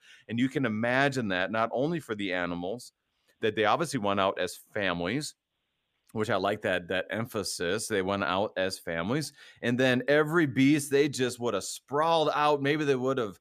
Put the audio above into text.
and you can imagine that not only for the animals that they obviously went out as families, which I like that that emphasis they went out as families, and then every beast they just would have sprawled out, maybe they would have